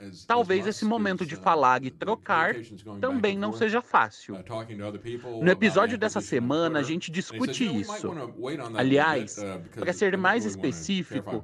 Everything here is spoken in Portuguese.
Talvez esse momento de falar e trocar também não seja fácil. No episódio dessa semana a gente discute isso. Aliás, para ser mais específico,